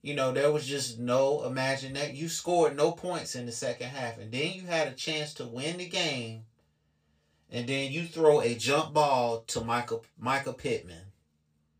you know there was just no imagine that you scored no points in the second half, and then you had a chance to win the game. And then you throw a jump ball to Michael Michael Pittman.